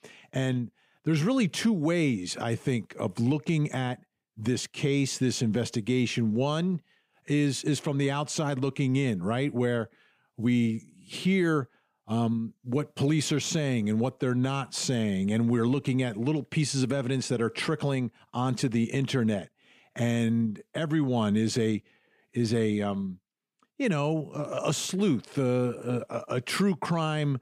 And there's really two ways, I think, of looking at this case, this investigation. One, is is from the outside looking in, right? Where we hear um, what police are saying and what they're not saying, and we're looking at little pieces of evidence that are trickling onto the internet, and everyone is a is a um, you know a, a sleuth, a, a, a true crime